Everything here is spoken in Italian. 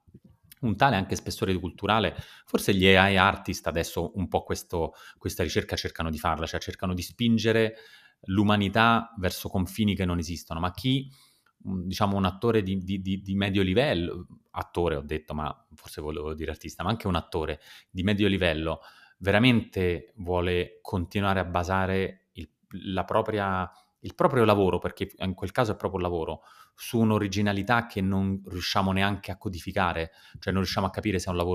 un tale anche spessore culturale. Forse gli AI artist adesso un po' questo, questa ricerca cercano di farla, cioè cercano di spingere l'umanità verso confini che non esistono. Ma chi Diciamo un attore di, di, di medio livello, attore ho detto, ma forse volevo dire artista, ma anche un attore di medio livello veramente vuole continuare a basare il, la propria, il proprio lavoro, perché in quel caso è il proprio un lavoro su un'originalità che non riusciamo neanche a codificare, cioè non riusciamo a capire se è un